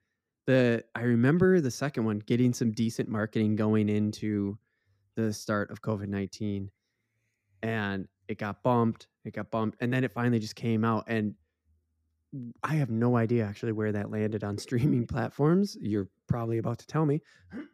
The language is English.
the I remember the second one getting some decent marketing going into the start of COVID nineteen, and. It got bumped. It got bumped. And then it finally just came out. And I have no idea actually where that landed on streaming platforms. You're probably about to tell me.